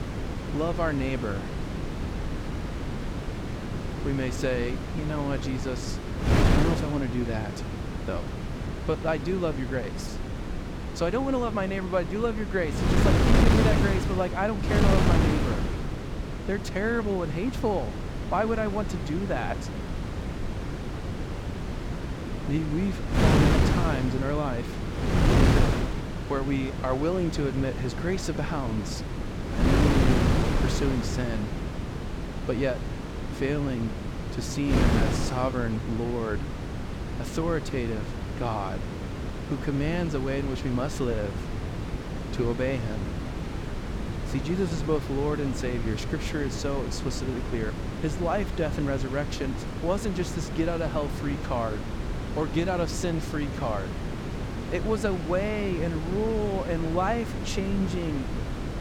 love our neighbor, we may say, you know what, Jesus, I don't know if I want to do that, though. But I do love your grace. So I don't want to love my neighbor, but I do love your grace. So just like keep giving me that grace, but like I don't care to love my neighbor. They're terrible and hateful. Why would I want to do that? Maybe we've fallen in at times in our life where we are willing to admit his grace abounds and willingly pursuing sin, but yet failing to see him as sovereign Lord, authoritative. God, who commands a way in which we must live to obey Him. See, Jesus is both Lord and Savior. Scripture is so explicitly clear. His life, death, and resurrection wasn't just this get out of hell free card or get out of sin free card. It was a way and rule and life changing